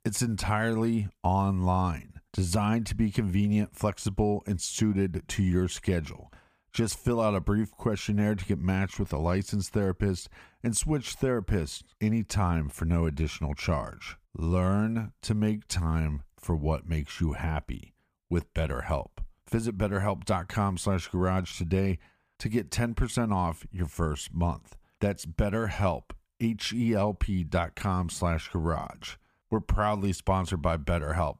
It's entirely online, designed to be convenient, flexible, and suited to your schedule. Just fill out a brief questionnaire to get matched with a licensed therapist and switch therapists anytime for no additional charge. Learn to make time for what makes you happy with BetterHelp. Visit betterhelp.com/garage today to get 10% off your first month. That's BetterHelp H E L P dot com slash garage. We're proudly sponsored by BetterHelp.